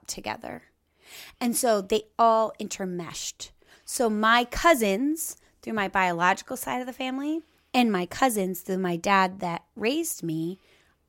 together. And so they all intermeshed. So my cousins through my biological side of the family and my cousins through my dad that raised me